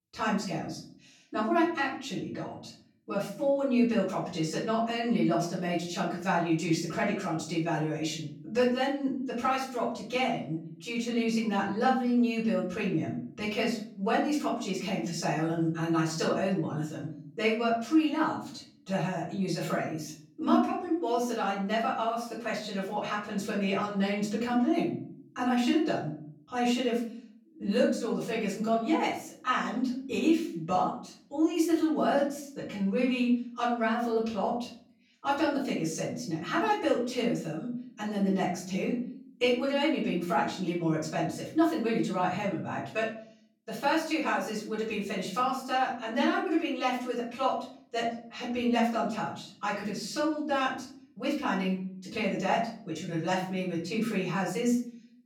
timescales. Now, what I actually got were four new build properties that not only lost a major chunk of value due to the credit crunch devaluation, but then the price dropped again due to losing that lovely new build premium. Because when these properties came for sale, and, and I still own one of them, they were pre loved, to use a phrase. My problem was that I never asked the question of what happens when the unknowns become known. And I should have done. I should have looked at all the figures and gone yes and if but all these little words that can really unravel a plot i've done the figures since you know had i built two of them and then the next two it would have only been fractionally more expensive nothing really to write home about but the first two houses would have been finished faster and then i would have been left with a plot that had been left untouched i could have sold that with planning to clear the debt which would have left me with two free houses